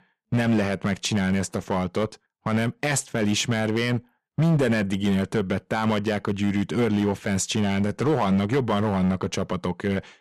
nem lehet megcsinálni ezt a faltot, hanem ezt felismervén minden eddiginél többet támadják a gyűrűt, early offense csinál, de rohannak, jobban rohannak a csapatok.